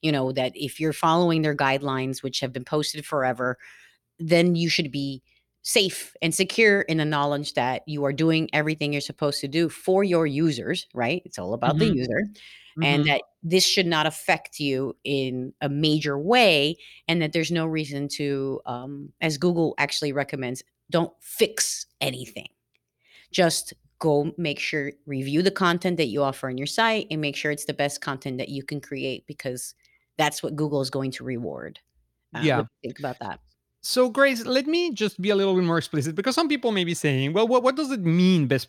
you know, that if you're following their guidelines, which have been posted forever. Then you should be safe and secure in the knowledge that you are doing everything you're supposed to do for your users, right? It's all about mm-hmm. the user. Mm-hmm. And that this should not affect you in a major way. And that there's no reason to, um, as Google actually recommends, don't fix anything. Just go make sure, review the content that you offer on your site and make sure it's the best content that you can create because that's what Google is going to reward. Uh, yeah. Think about that so grace let me just be a little bit more explicit because some people may be saying well what, what does it mean best